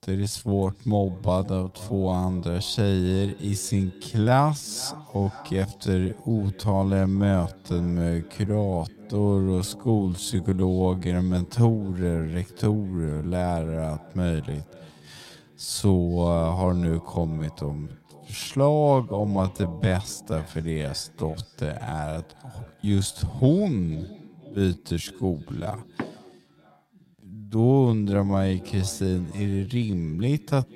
är svårt mobbad av två andra tjejer i sin klass och efter otaliga möten med kurator och skolpsykologer, och mentorer, rektorer och lärare och allt möjligt så har det nu kommit om ett förslag om att det bästa för deras dotter är att just hon byter skola. Då undrar man ju Kristin, är det rimligt att